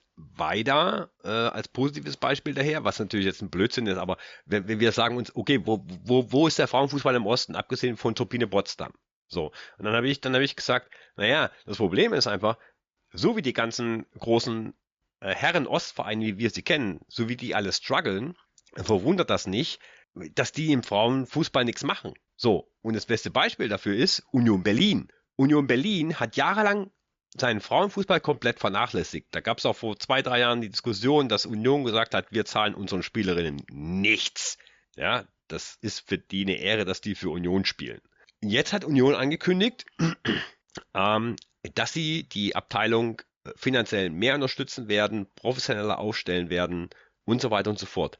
Weida äh, als positives Beispiel daher, was natürlich jetzt ein Blödsinn ist, aber wenn wir, wir sagen uns, okay, wo, wo, wo ist der Frauenfußball im Osten, abgesehen von turbine Botsdam? So. Und dann habe ich dann habe ich gesagt, naja, das Problem ist einfach, so wie die ganzen großen äh, Herren-Ostvereine, wie wir sie kennen, so wie die alle strugglen, verwundert das nicht dass die im Frauenfußball nichts machen. So, und das beste Beispiel dafür ist Union Berlin. Union Berlin hat jahrelang seinen Frauenfußball komplett vernachlässigt. Da gab es auch vor zwei, drei Jahren die Diskussion, dass Union gesagt hat, wir zahlen unseren Spielerinnen nichts. Ja, das ist für die eine Ehre, dass die für Union spielen. Jetzt hat Union angekündigt, ähm, dass sie die Abteilung finanziell mehr unterstützen werden, professioneller aufstellen werden und so weiter und so fort.